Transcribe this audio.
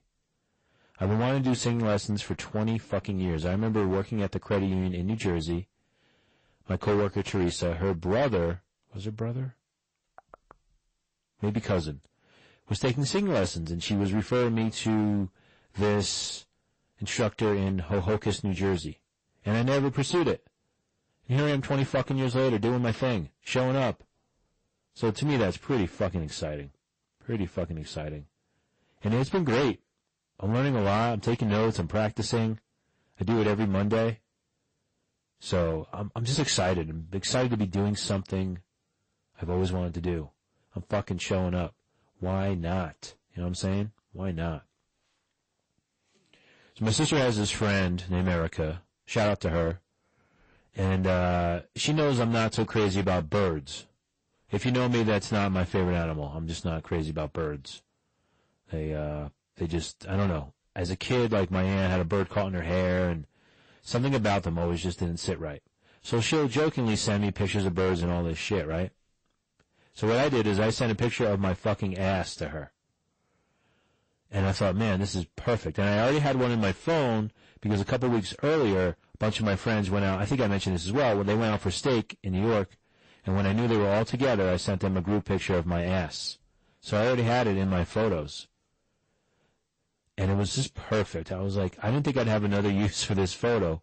I've been wanting to do singing lessons for 20 fucking years. I remember working at the credit union in New Jersey. My coworker, Teresa, her brother, was her brother? Maybe cousin, was taking singing lessons and she was referring me to this instructor in Hohokus, New Jersey. And I never pursued it. And here I am twenty fucking years later, doing my thing, showing up. So to me that's pretty fucking exciting. Pretty fucking exciting. And it's been great. I'm learning a lot. I'm taking notes. I'm practicing. I do it every Monday. So I'm I'm just excited. I'm excited to be doing something I've always wanted to do. I'm fucking showing up. Why not? You know what I'm saying? Why not? So my sister has this friend named Erica. Shout out to her. And uh, she knows I'm not so crazy about birds. If you know me, that's not my favorite animal. I'm just not crazy about birds. They, uh, they just—I don't know. As a kid, like my aunt had a bird caught in her hair, and something about them always just didn't sit right. So she'll jokingly send me pictures of birds and all this shit, right? So what I did is I sent a picture of my fucking ass to her, and I thought, man, this is perfect. And I already had one in my phone. Because a couple of weeks earlier, a bunch of my friends went out. I think I mentioned this as well, well. they went out for steak in New York. And when I knew they were all together, I sent them a group picture of my ass. So I already had it in my photos. And it was just perfect. I was like, I didn't think I'd have another use for this photo